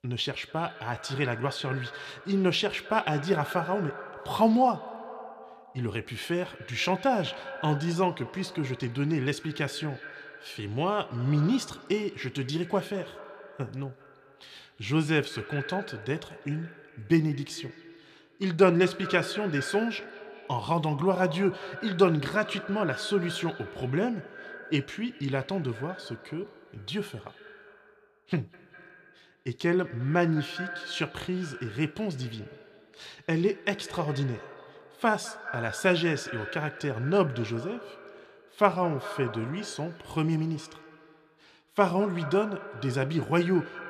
ne cherche pas à attirer la gloire sur lui. Il ne cherche pas à dire à Pharaon, mais prends-moi. Il aurait pu faire du chantage en disant que puisque je t'ai donné l'explication, fais-moi ministre et je te dirai quoi faire. Non. Joseph se contente d'être une bénédiction. Il donne l'explication des songes en rendant gloire à Dieu. Il donne gratuitement la solution au problème et puis il attend de voir ce que Dieu fera. Hum. Et quelle magnifique surprise et réponse divine. Elle est extraordinaire. Face à la sagesse et au caractère noble de Joseph, Pharaon fait de lui son premier ministre. Pharaon lui donne des habits royaux,